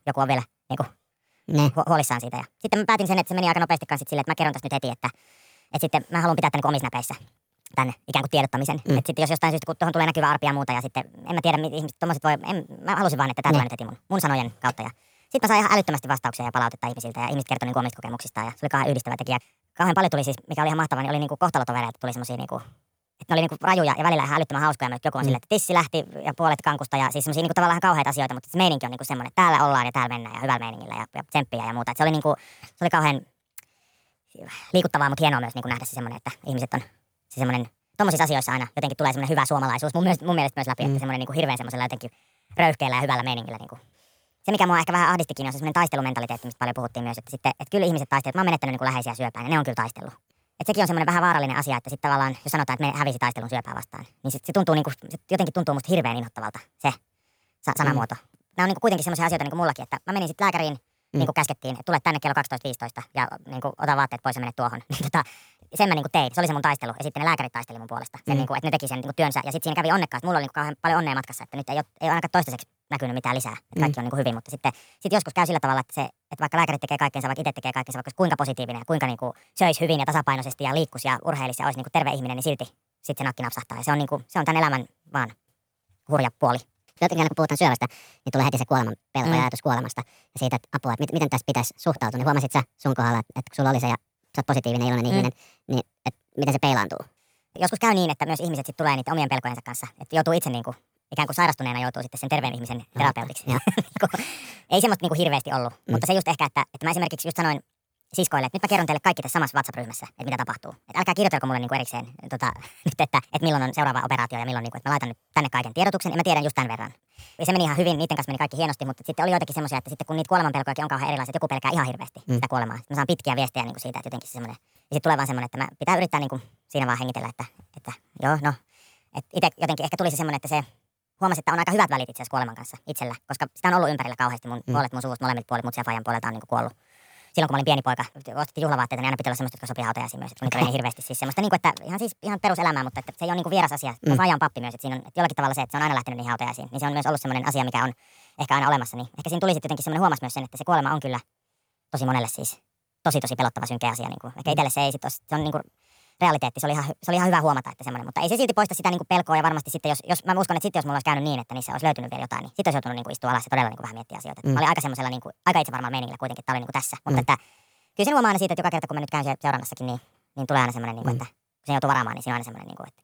joku on vielä niin nee. hu- huolissaan siitä. Ja sitten mä päätin sen, että se meni aika nopeasti kanssa sit silleen, että mä kerron tästä nyt heti, että et sitten mä haluan pitää tämän niin kuin näpeissä, tämän ikään kuin tiedottamisen. Mm. Et sitten jos jostain syystä, kun tuohon tulee näkyvä arpia ja muuta ja sitten en mä tiedä, mitä ihmiset tuommoiset voi, en, mä halusin vaan, että tämä tulee nyt heti mun, mun sanojen kautta ja sitten mä sain ihan älyttömästi vastauksia ja palautetta ihmisiltä ja ihmiset kertoi niin kuin omista kokemuksistaan ja se oli kauhean yhdistävä tekijä. Kauhean paljon tuli siis, mikä oli ihan mahtavaa, niin oli niin kuin tuli semmoisia niin kuin että ne oli niinku rajuja ja välillä ihan älyttömän hauskoja. Myös joku on mm. sille, että tissi lähti ja puolet kankusta ja siis semmoisia niinku tavallaan ihan kauheita asioita, mutta se meininki on niinku semmoinen, että täällä ollaan ja täällä mennään ja hyvällä meiningillä ja, ja tsemppiä ja, ja muuta. Et se oli niinku, se oli kauhean liikuttavaa, mutta hienoa myös niinku nähdä se semmonen, että ihmiset on se semmonen, Tuommoisissa asioissa aina jotenkin tulee semmoinen hyvä suomalaisuus mun, myös, mun mielestä myös läpi, mm. että semmoinen niin kuin hirveän jotenkin Röyhkeellä ja hyvällä meeningillä. Niin se, mikä mua ehkä vähän ahdistikin, on se semmoinen taistelumentaliteetti, mistä paljon puhuttiin myös. Että sitten, että kyllä ihmiset että mä oon menettänyt niin kuin läheisiä syöpäin, ja ne on kyllä taistellut. Et sekin on semmoinen vähän vaarallinen asia, että sit tavallaan, jos sanotaan, että meni hävisi taistelun syöpää vastaan, niin, se, se, tuntuu niin kuin, se jotenkin tuntuu musta hirveän inhottavalta se sa- sanamuoto. Nämä on niin kuin kuitenkin semmoisia asioita niin kuin mullakin, että mä menin sitten lääkäriin. Mm. Niin kuin käskettiin, että tulet tänne kello 12.15 ja niin ota vaatteet pois ja menet tuohon. Niin tota, sen mä niin kuin tein. Se oli se mun taistelu. Ja sitten ne lääkärit taisteli mun puolesta, sen mm. niin kuin, että ne teki sen työnsä. Ja sitten siinä kävi onnekkaasti. Mulla oli niin kuin kauhean paljon onnea matkassa, että nyt ei ole, ei ole ainakaan toistaiseksi näkynyt mitään lisää. Että kaikki mm. on niin kuin hyvin, mutta sitten sit joskus käy sillä tavalla, että, se, että vaikka lääkärit tekee kaikkensa, vaikka itse tekee kaikkensa, vaikka kuinka positiivinen ja kuinka niinku kuin Söisi hyvin ja tasapainoisesti ja liikkuisi ja urheilisi ja olisi niin kuin terve ihminen, niin silti sit se nakki napsahtaa. Ja se, on niin kuin, se on tämän elämän vaan hurja puoli. Jotenkin, kun puhutaan syövästä, niin tulee heti se kuoleman pelko ja ajatus kuolemasta ja siitä, että apua, että miten tässä pitäisi suhtautua. Niin huomasit sä sun kohdalla, että kun sulla oli se ja sä oot positiivinen iloinen ihminen, mm. niin että miten se peilaantuu? Joskus käy niin, että myös ihmiset sitten tulee niiden omien pelkojensa kanssa, että joutuu itse niin ikään kuin sairastuneena joutuu sitten sen terveen ihmisen no, terapeutiksi. Ei semmoista niin hirveästi ollut, mm. mutta se just ehkä, että, että mä esimerkiksi just sanoin siskoille, että nyt mä kerron teille kaikki tässä samassa WhatsApp-ryhmässä, että mitä tapahtuu. Että älkää kirjoitelko mulle niin kuin erikseen, tota, nyt, että, että milloin on seuraava operaatio ja milloin niin että mä laitan nyt tänne kaiken tiedotuksen ja mä tiedän just tämän verran. Ja se meni ihan hyvin, niiden kanssa meni kaikki hienosti, mutta sitten oli joitakin semmoisia, että sitten kun niitä kuolemanpelkojakin on kauhean erilaisia, että joku pelkää ihan hirveästi mm. sitä kuolemaa. Sitten mä saan pitkiä viestejä niin kuin siitä, että jotenkin se semmoinen, ja sitten tulee vaan semmoinen, että mä pitää yrittää niin kuin siinä vaan hengitellä, että, että joo, no, että itse jotenkin ehkä tuli se semmoinen, että se Huomasin, että on aika hyvät välit itse asiassa kuoleman kanssa itsellä, koska sitä on ollut ympärillä kauheasti. Mun mm. puolet, mun suvust, molemmilta puolet, mut se Fajan puolelta on niinku kuollut. Silloin kun mä olin pieni poika, kun ostettiin juhlavaatteita, niin aina piti olla semmoista, jotka sopii hauteja myös, myös. Kun niitä okay. oli niin hirveästi, siis semmoista, niin kun, että ihan, siis ihan peruselämää, mutta että se ei ole niin kuin vieras asia. Mm. Faja on pappi myös, että et jollakin tavalla se, että se on aina lähtenyt niihin hauteja niin se on myös ollut semmoinen asia, mikä on ehkä aina olemassa, niin ehkä siinä tuli jotenkin semmoinen huomas myös sen, että se kuolema on kyllä tosi monelle siis tosi, tosi pelottava synkeä asia, niin kuin ehkä itselle se ei sitten se on niin kuin Realiteetti. Se, oli ihan, se oli ihan hyvä huomata, että semmoinen, mutta ei se silti poista sitä niinku pelkoa ja varmasti sitten jos, jos, mä uskon, että sitten jos mulla olisi käynyt niin, että niissä olisi löytynyt vielä jotain, niin sitten olisi joutunut niinku istua alas ja todella niinku vähän miettiä asioita. Mm. Mä olin aika semmoisella, niinku, aika itse varmaan meiningillä kuitenkin, että tää niinku tässä, mutta mm. että, kyllä sen huomaa aina siitä, että joka kerta kun mä nyt käyn siellä seurannassakin, niin, niin tulee aina semmoinen, niinku, mm. että kun se joutuu varaamaan, niin siinä on aina semmoinen, niinku, että